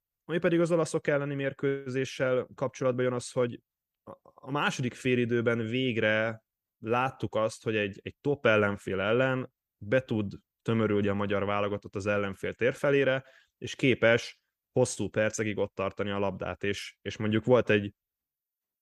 Ami pedig az olaszok elleni mérkőzéssel kapcsolatban jön az, hogy a második félidőben végre láttuk azt, hogy egy, egy top ellenfél ellen be tud tömörülni a magyar válogatott az ellenfél térfelére, és képes hosszú percekig ott tartani a labdát, és, és mondjuk volt egy